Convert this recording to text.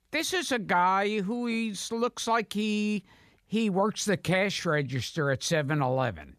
this is a guy who he looks like he he works the cash register at 7-eleven